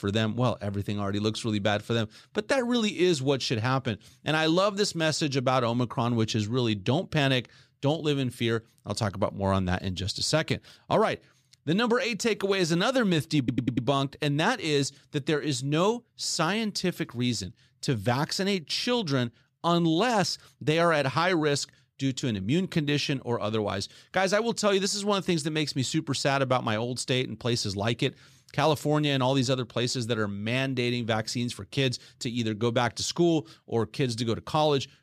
them. Well, everything already looks really bad for them, but that really is what should happen. And I love this message about Omicron, which is really don't panic, don't live in fear. I'll talk about more on that in just a second. All right. The number eight takeaway is another myth debunked, and that is that there is no scientific reason to vaccinate children unless they are at high risk due to an immune condition or otherwise. Guys, I will tell you this is one of the things that makes me super sad about my old state and places like it, California, and all these other places that are mandating vaccines for kids to either go back to school or kids to go to college.